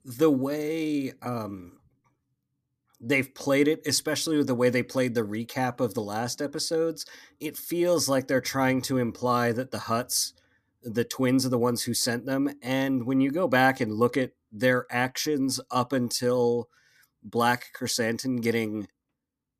the way. Um, They've played it, especially with the way they played the recap of the last episodes. It feels like they're trying to imply that the huts, the twins, are the ones who sent them. And when you go back and look at their actions up until Black Corsantin getting